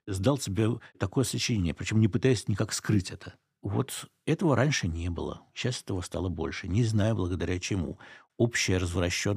сдал тебе такое сочинение, причем не пытаясь никак скрыть это. Вот этого раньше не было, сейчас этого стало больше, не знаю благодаря чему. Общая